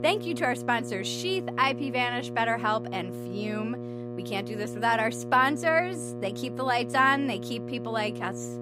thank you to our sponsors sheath ip vanish better help and fume we can't do this without our sponsors they keep the lights on they keep people like us